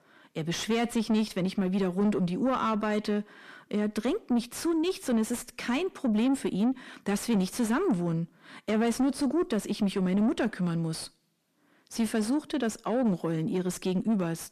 Er beschwert sich nicht, wenn ich mal wieder rund um die Uhr arbeite. Er drängt mich zu nichts, und es ist kein Problem für ihn, dass wir nicht zusammenwohnen. Er weiß nur zu gut, dass ich mich um meine Mutter kümmern muss. Sie versuchte, das Augenrollen ihres Gegenübers